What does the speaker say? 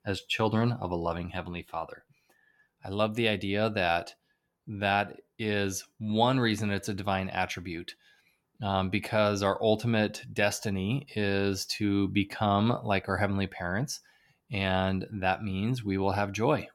as children of a loving Heavenly Father. I love the idea that that is one reason it's a divine attribute. Um, because our ultimate destiny is to become like our heavenly parents and that means we will have joy